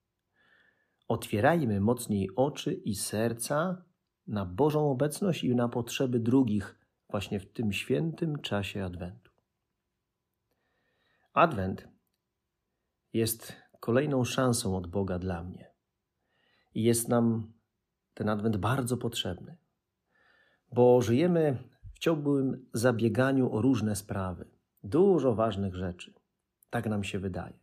Otwierajmy mocniej oczy i serca na Bożą obecność i na potrzeby drugich, właśnie w tym świętym czasie Adwentu. Adwent jest kolejną szansą od Boga dla mnie i jest nam ten adwent bardzo potrzebny, bo żyjemy w ciągłym zabieganiu o różne sprawy, dużo ważnych rzeczy, tak nam się